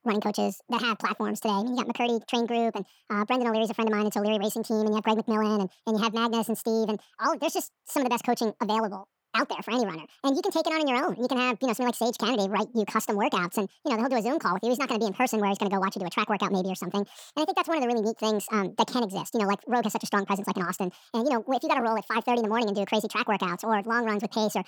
running coaches that have platforms today i mean you got mccurdy train group and uh, brendan o'leary's a friend of mine it's o'leary racing team and you have greg mcmillan and, and you have magnus and steve and all there's just some of the best coaching available out there for any runner. And you can take it on, on your own. And you can have, you know, something like Sage Kennedy write you custom workouts. And, you know, he'll do a Zoom call with you. He's not going to be in person where he's going to go watch you do a track workout, maybe or something. And I think that's one of the really neat things um, that can exist. You know, like Rogue has such a strong presence like in Austin. And you know, if you got a roll at 5 30 in the morning and do crazy track workouts or long runs with pace or